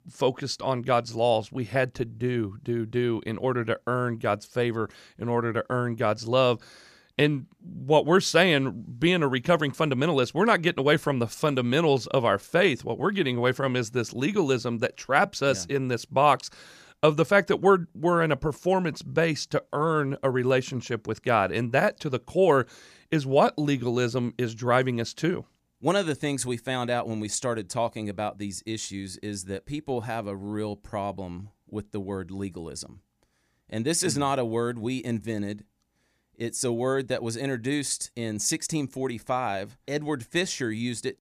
focused on God's laws. We had to do, do, do in order to earn God's favor, in order to earn God's love. And what we're saying, being a recovering fundamentalist, we're not getting away from the fundamentals of our faith. What we're getting away from is this legalism that traps us yeah. in this box. Of the fact that we're, we're in a performance base to earn a relationship with God. And that, to the core, is what legalism is driving us to. One of the things we found out when we started talking about these issues is that people have a real problem with the word legalism. And this is not a word we invented, it's a word that was introduced in 1645. Edward Fisher used it